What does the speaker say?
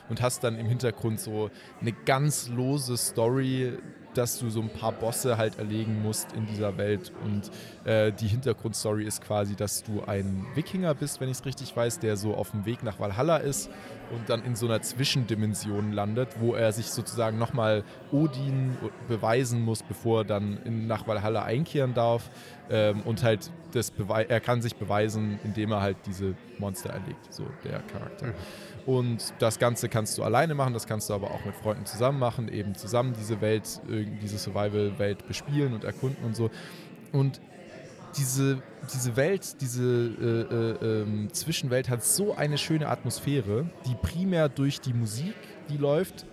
Und hast dann im Hintergrund so eine ganz lose Story dass du so ein paar Bosse halt erlegen musst in dieser Welt. Und äh, die Hintergrundstory ist quasi, dass du ein Wikinger bist, wenn ich es richtig weiß, der so auf dem Weg nach Valhalla ist. Und dann in so einer Zwischendimension landet, wo er sich sozusagen nochmal Odin beweisen muss, bevor er dann in Nachwalhalle einkehren darf. Und halt, das Bewe- er kann sich beweisen, indem er halt diese Monster erlegt, so der Charakter. Mhm. Und das Ganze kannst du alleine machen, das kannst du aber auch mit Freunden zusammen machen, eben zusammen diese Welt, diese Survival-Welt bespielen und erkunden und so. Und diese, diese Welt, diese äh, äh, äh, Zwischenwelt hat so eine schöne Atmosphäre, die primär durch die Musik, die läuft